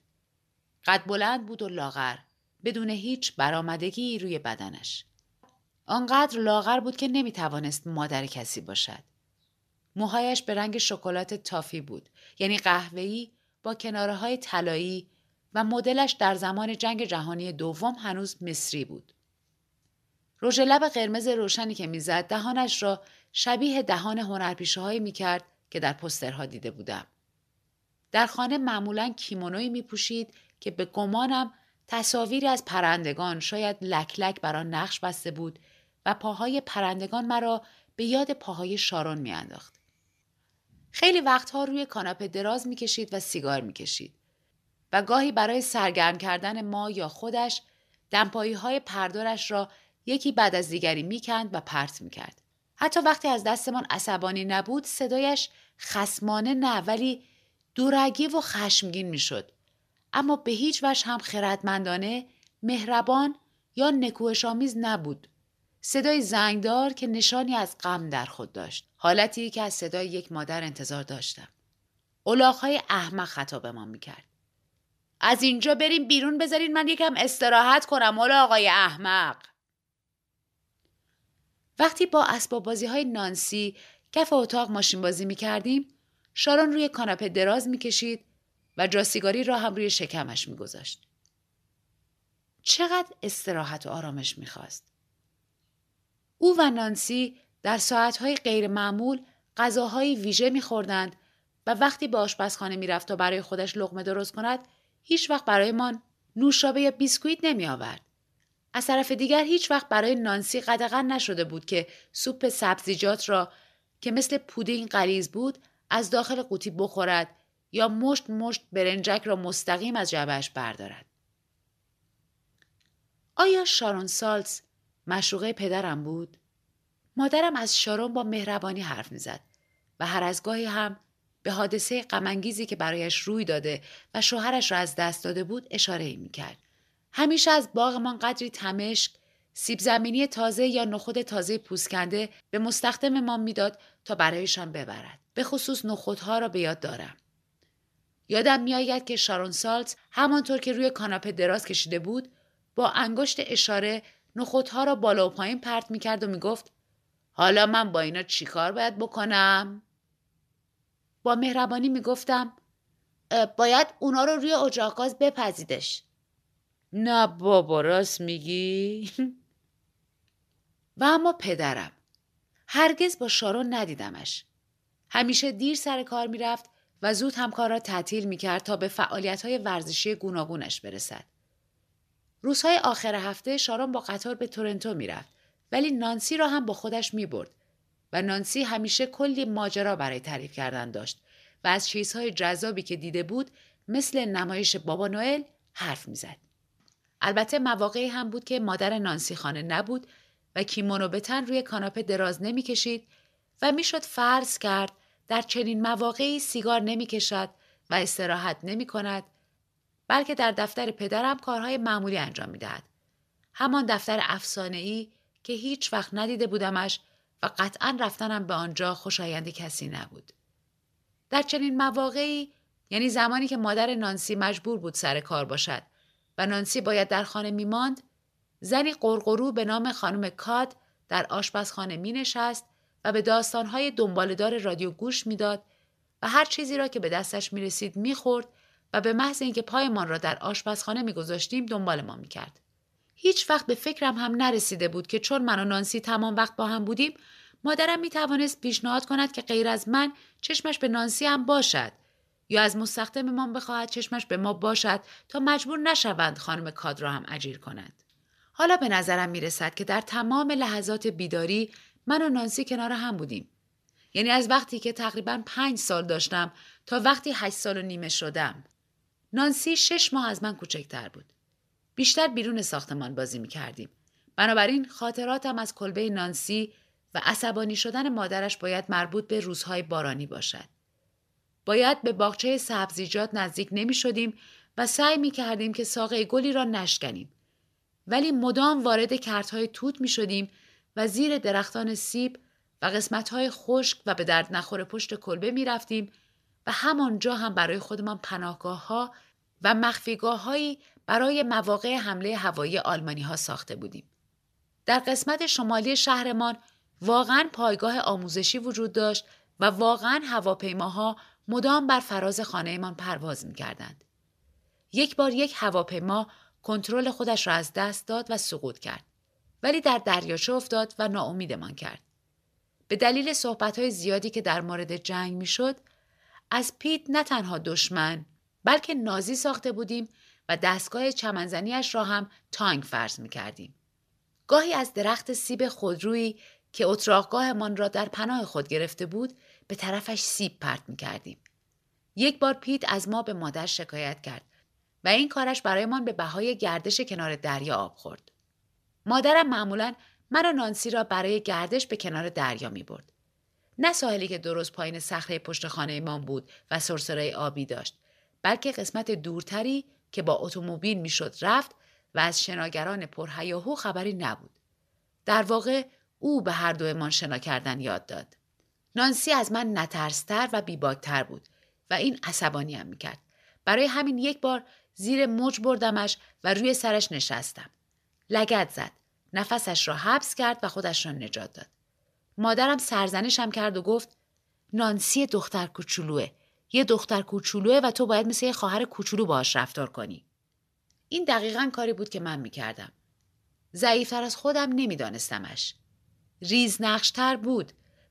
قد بلند بود و لاغر بدون هیچ برآمدگی روی بدنش. آنقدر لاغر بود که نمی توانست مادر کسی باشد. موهایش به رنگ شکلات تافی بود یعنی قهوه‌ای با کنارهای طلایی و مدلش در زمان جنگ جهانی دوم هنوز مصری بود. رژ لب قرمز روشنی که میزد دهانش را شبیه دهان هنرپیشه هایی که در پسترها دیده بودم. در خانه معمولا کیمونوی می پوشید که به گمانم تصاویری از پرندگان شاید لکلک لک, لک نقش بسته بود و پاهای پرندگان مرا به یاد پاهای شارون میانداخت خیلی وقتها روی کاناپه دراز میکشید و سیگار میکشید و گاهی برای سرگرم کردن ما یا خودش دمپایی های پردارش را یکی بعد از دیگری میکند و پرت میکرد حتی وقتی از دستمان عصبانی نبود صدایش خسمانه نه ولی دورگی و خشمگین میشد اما به هیچ وش هم خردمندانه، مهربان یا نکوهشامیز نبود. صدای زنگدار که نشانی از غم در خود داشت. حالتی که از صدای یک مادر انتظار داشتم. اولاخهای احمق خطا به ما میکرد. از اینجا بریم بیرون بذارین من یکم استراحت کنم اول آقای احمق. وقتی با اسبابازی های نانسی کف اتاق ماشین بازی میکردیم شارون روی کاناپه دراز میکشید و جاسیگاری را هم روی شکمش میگذاشت چقدر استراحت و آرامش میخواست او و نانسی در ساعتهای غیرمعمول غذاهایی ویژه میخوردند و وقتی به آشپزخانه میرفت و برای خودش لغمه درست کند هیچ وقت برایمان نوشابه یا بیسکویت نمیآورد از طرف دیگر هیچ وقت برای نانسی قدقن نشده بود که سوپ سبزیجات را که مثل پودینگ غلیز بود از داخل قوطی بخورد یا مشت مشت برنجک را مستقیم از جبهش بردارد. آیا شارون سالز مشروقه پدرم بود؟ مادرم از شارون با مهربانی حرف میزد و هر از گاهی هم به حادثه قمنگیزی که برایش روی داده و شوهرش را از دست داده بود اشاره می کرد. همیشه از باغمان قدری تمشک سیب زمینی تازه یا نخود تازه پوسکنده به مستخدم میداد تا برایشان ببرد به خصوص نخودها را به یاد دارم یادم میآید که شارون سالت همانطور که روی کاناپه دراز کشیده بود با انگشت اشاره نخودها را بالا و پایین پرت می کرد و می گفت حالا من با اینا چی کار باید بکنم؟ با مهربانی می گفتم باید اونا رو, رو روی اجاقاز بپذیدش نه بابا راست میگی و اما پدرم هرگز با شارون ندیدمش همیشه دیر سر کار میرفت رفت و زود هم را تعطیل می کرد تا به فعالیت های ورزشی گوناگونش برسد. روزهای آخر هفته شارون با قطار به تورنتو میرفت، ولی نانسی را هم با خودش می برد و نانسی همیشه کلی ماجرا برای تعریف کردن داشت و از چیزهای جذابی که دیده بود مثل نمایش بابا نوئل حرف می زد. البته مواقعی هم بود که مادر نانسی خانه نبود و کیمونو به روی کاناپه دراز نمیکشید و میشد فرض کرد در چنین مواقعی سیگار نمی کشد و استراحت نمی کند بلکه در دفتر پدرم کارهای معمولی انجام می دهد. همان دفتر افسانه که هیچ وقت ندیده بودمش و قطعا رفتنم به آنجا خوشایند کسی نبود. در چنین مواقعی یعنی زمانی که مادر نانسی مجبور بود سر کار باشد و نانسی باید در خانه می ماند زنی قرقرو به نام خانم کاد در آشپزخانه می نشست و به داستانهای دنبالدار رادیو گوش میداد و هر چیزی را که به دستش می رسید می خورد و به محض اینکه پایمان را در آشپزخانه می گذاشتیم دنبال ما می کرد. هیچ وقت به فکرم هم نرسیده بود که چون من و نانسی تمام وقت با هم بودیم مادرم می توانست پیشنهاد کند که غیر از من چشمش به نانسی هم باشد یا از مستخدم ما بخواهد چشمش به ما باشد تا مجبور نشوند خانم کادر را هم اجیر کند. حالا به نظرم می رسد که در تمام لحظات بیداری من و نانسی کنار هم بودیم. یعنی از وقتی که تقریبا پنج سال داشتم تا وقتی هشت سال و نیمه شدم. نانسی شش ماه از من کوچکتر بود. بیشتر بیرون ساختمان بازی می کردیم. بنابراین خاطراتم از کلبه نانسی و عصبانی شدن مادرش باید مربوط به روزهای بارانی باشد. باید به باغچه سبزیجات نزدیک نمی شدیم و سعی می کردیم که ساقه گلی را نشکنیم. ولی مدام وارد کرتهای توت می شدیم و زیر درختان سیب و قسمت های خشک و به درد نخور پشت کلبه می رفتیم و همانجا هم برای خودمان پناهگاه ها و مخفیگاه هایی برای مواقع حمله هوایی آلمانی ها ساخته بودیم. در قسمت شمالی شهرمان واقعا پایگاه آموزشی وجود داشت و واقعا هواپیماها مدام بر فراز خانهمان پرواز می‌کردند. یک بار یک هواپیما کنترل خودش را از دست داد و سقوط کرد. ولی در دریاچه افتاد و ناامیدمان کرد. به دلیل صحبت زیادی که در مورد جنگ می شد، از پیت نه تنها دشمن بلکه نازی ساخته بودیم و دستگاه چمنزنیش را هم تانگ فرض می کردیم. گاهی از درخت سیب خودرویی که اتراقگاه را در پناه خود گرفته بود به طرفش سیب پرت می کردیم. یک بار پیت از ما به مادر شکایت کرد و این کارش برایمان به بهای گردش کنار دریا آب خورد. مادرم معمولا من و نانسی را برای گردش به کنار دریا می برد. نه ساحلی که درست پایین صخره پشت خانه بود و سرسره آبی داشت بلکه قسمت دورتری که با اتومبیل میشد رفت و از شناگران پرهیاهو خبری نبود در واقع او به هر دو ایمان شنا کردن یاد داد نانسی از من نترستر و بیباکتر بود و این عصبانی هم می کرد. برای همین یک بار زیر موج بردمش و روی سرش نشستم. لگت زد. نفسش را حبس کرد و خودش را نجات داد. مادرم سرزنشم کرد و گفت نانسی دختر کوچولوه. یه دختر کوچولوه و تو باید مثل یه خواهر کوچولو باهاش رفتار کنی. این دقیقا کاری بود که من میکردم. ضعیفتر از خودم نمیدانستمش. ریز نقشتر بود